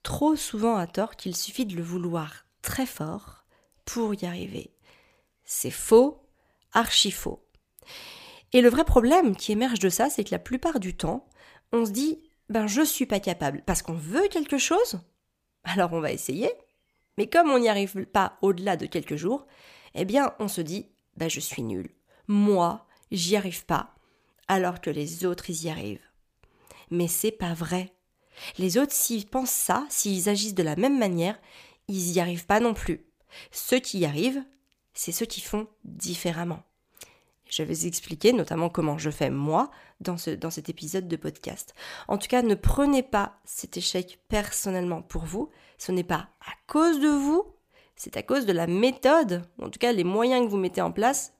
trop souvent à tort qu'il suffit de le vouloir très fort pour y arriver. C'est faux, archi faux. Et le vrai problème qui émerge de ça, c'est que la plupart du temps, on se dit ben je suis pas capable parce qu'on veut quelque chose alors on va essayer mais comme on n'y arrive pas au delà de quelques jours eh bien on se dit ben je suis nul moi j'y arrive pas alors que les autres ils y arrivent mais c'est pas vrai les autres s'ils pensent ça s'ils agissent de la même manière ils n'y arrivent pas non plus ceux qui y arrivent c'est ceux qui font différemment je vais vous expliquer notamment comment je fais moi dans, ce, dans cet épisode de podcast. En tout cas, ne prenez pas cet échec personnellement pour vous. Ce n'est pas à cause de vous, c'est à cause de la méthode, en tout cas les moyens que vous mettez en place